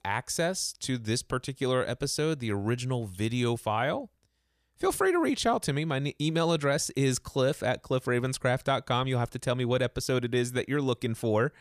access to this particular episode, the original video file, feel free to reach out to me. My email address is cliff at cliffravenscraft.com. You'll have to tell me what episode it is that you're looking for